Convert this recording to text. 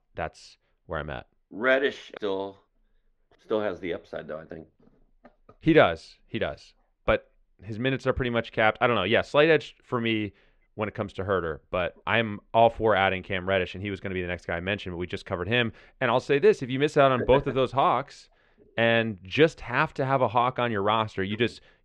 that's where I'm at. Reddish still still has the upside, though. I think he does. He does, but his minutes are pretty much capped. I don't know. Yeah, slight edge for me. When it comes to Herder, but I'm all for adding Cam Reddish, and he was going to be the next guy I mentioned, but we just covered him. And I'll say this: if you miss out on both of those Hawks, and just have to have a Hawk on your roster, you just